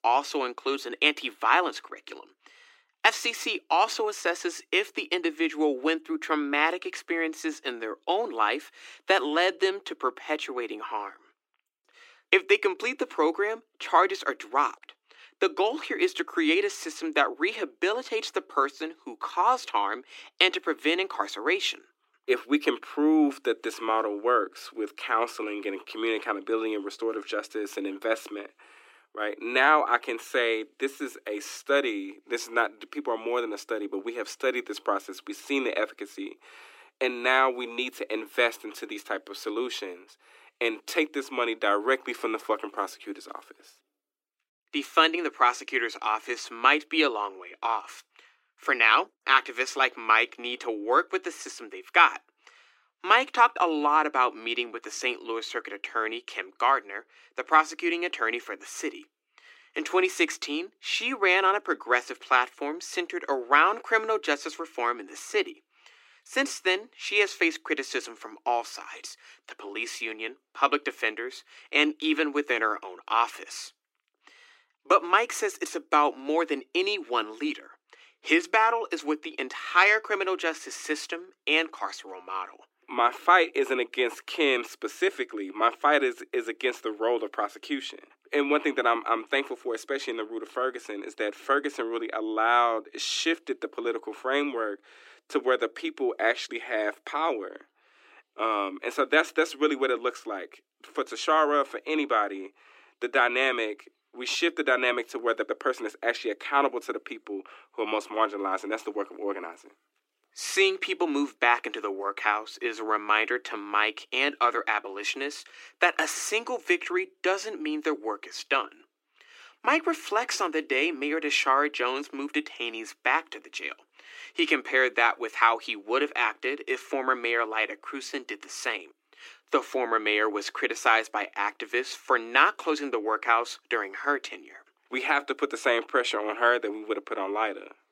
also includes an anti violence curriculum. FCC also assesses if the individual went through traumatic experiences in their own life that led them to perpetuating harm. If they complete the program, charges are dropped. The goal here is to create a system that rehabilitates the person who caused harm and to prevent incarceration. If we can prove that this model works with counseling and community accountability and restorative justice and investment, right now i can say this is a study this is not people are more than a study but we have studied this process we've seen the efficacy and now we need to invest into these type of solutions and take this money directly from the fucking prosecutor's office defunding the prosecutor's office might be a long way off for now activists like mike need to work with the system they've got Mike talked a lot about meeting with the St. Louis circuit attorney, Kim Gardner, the prosecuting attorney for the city. In 2016, she ran on a progressive platform centered around criminal justice reform in the city. Since then, she has faced criticism from all sides the police union, public defenders, and even within her own office. But Mike says it's about more than any one leader. His battle is with the entire criminal justice system and carceral model. My fight isn't against Kim specifically. My fight is, is against the role of prosecution. And one thing that I'm, I'm thankful for, especially in the route of Ferguson, is that Ferguson really allowed, shifted the political framework to where the people actually have power. Um, and so that's, that's really what it looks like for Tashara, for anybody, the dynamic. We shift the dynamic to where that the person is actually accountable to the people who are most marginalized, and that's the work of organizing seeing people move back into the workhouse is a reminder to mike and other abolitionists that a single victory doesn't mean their work is done mike reflects on the day mayor deshara jones moved detainees back to the jail he compared that with how he would have acted if former mayor lida krusen did the same the former mayor was criticized by activists for not closing the workhouse during her tenure we have to put the same pressure on her that we would have put on Lida,